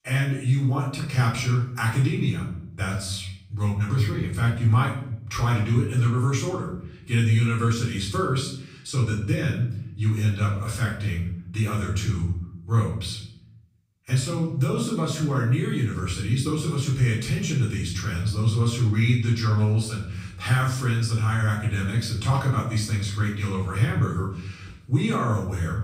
And you want to capture academia. That's robe number three. In fact, you might try to do it in the reverse order get in the universities first so that then you end up affecting the other two robes. And so, those of us who are near universities, those of us who pay attention to these trends, those of us who read the journals and have friends that hire academics and talk about these things a great deal over a hamburger, we are aware